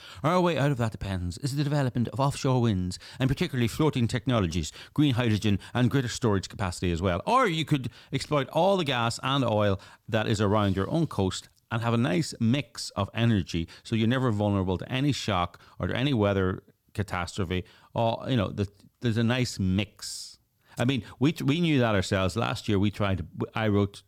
Our way out of that depends is the development of offshore winds, and particularly floating technologies, green hydrogen, and greater storage capacity as well. Or you could exploit all the gas and oil that is around your own coast and have a nice mix of energy so you're never vulnerable to any shock or to any weather catastrophe or you know the, there's a nice mix i mean we t- we knew that ourselves last year we tried to, i wrote